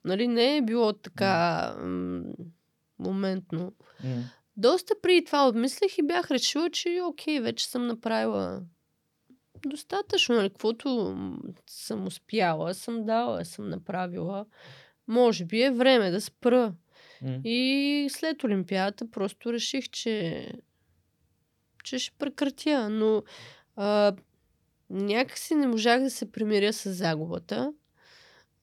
Нали? Не е било така м- моментно. Доста преди това обмислях и бях решила, че окей, вече съм направила достатъчно. Нали? каквото съм успяла, съм дала, съм направила. Може би е време да спра. М-м- и след Олимпиадата просто реших, че че ще прекратя, но а, някакси не можах да се примиря с загубата.